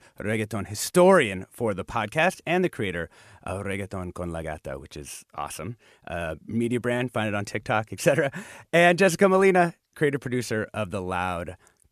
reggaeton historian for the podcast and the creator of reggaeton con la gata which is awesome uh, media brand find it on tiktok etc and jessica molina creator producer of the loud